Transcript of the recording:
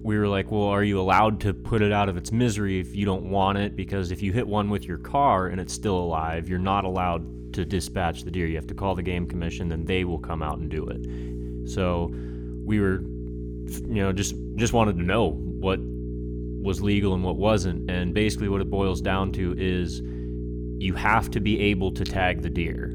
We were like, well, are you allowed to put it out of its misery if you don't want it? Because if you hit one with your car and it's still alive, you're not allowed to dispatch the deer. You have to call the game commission, then they will come out and do it. So we were you know, just just wanted to know what was legal and what wasn't. And basically what it boils down to is you have to be able to tag the deer.